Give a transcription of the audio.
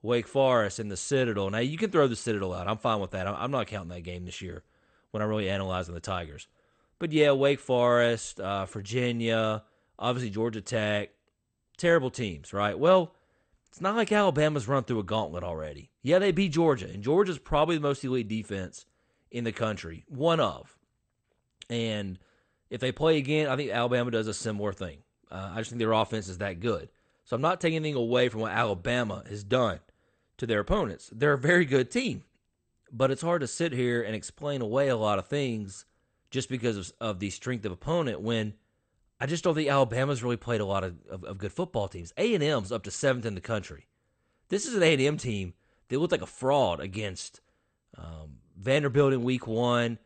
wake forest and the citadel now you can throw the citadel out i'm fine with that i'm not counting that game this year when i'm really analyzing the tigers but yeah wake forest uh, virginia obviously georgia tech terrible teams right well it's not like alabama's run through a gauntlet already yeah they beat georgia and georgia's probably the most elite defense in the country one of and if they play again, I think Alabama does a similar thing. Uh, I just think their offense is that good. So I'm not taking anything away from what Alabama has done to their opponents. They're a very good team, but it's hard to sit here and explain away a lot of things just because of, of the strength of opponent. When I just don't think Alabama's really played a lot of, of, of good football teams. A and M's up to seventh in the country. This is an A and M team that looked like a fraud against um, Vanderbilt in Week One.